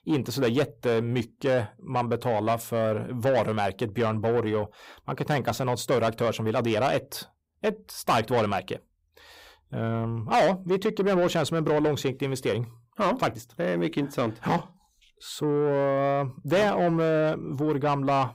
inte så där jättemycket man betalar för varumärket Björn Borg man kan tänka sig något större aktör som vill addera ett, ett starkt varumärke. Um, ja, vi tycker Björn Borg känns som en bra långsiktig investering. Ja, faktiskt. Det är mycket intressant. Ja, så det om uh, vår gamla